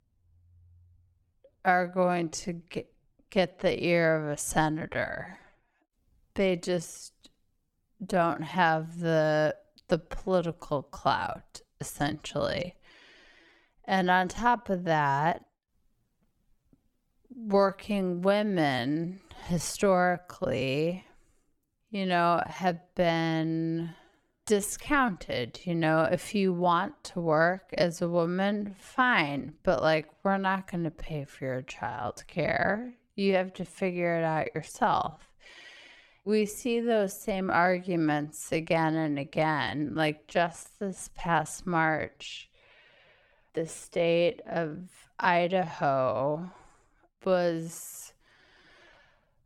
are going to get the ear of a senator they just don't have the the political clout essentially and on top of that working women historically you know have been discounted you know if you want to work as a woman fine but like we're not going to pay for your childcare you have to figure it out yourself we see those same arguments again and again like just this past march the state of idaho was